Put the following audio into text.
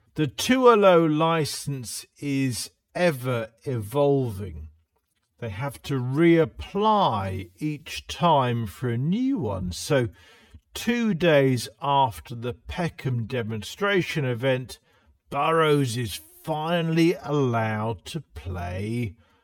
The 2LO license is ever evolving. They have to reapply each time for a new one. So, two days after the Peckham demonstration event, Burroughs is finally allowed to play